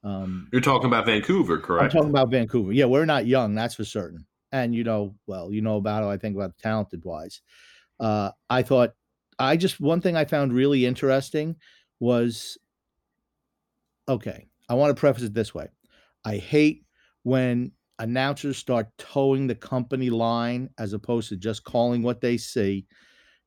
um you're talking about vancouver correct i'm talking about vancouver yeah we're not young that's for certain and you know well you know about how i think about the talented wise uh, i thought i just one thing i found really interesting was okay i want to preface it this way i hate when announcers start towing the company line as opposed to just calling what they see